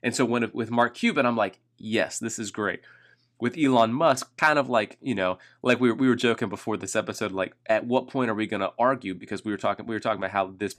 And so when it, with Mark Cuban, I'm like, yes, this is great. With Elon Musk, kind of like you know, like we we were joking before this episode, like at what point are we gonna argue? Because we were talking we were talking about how this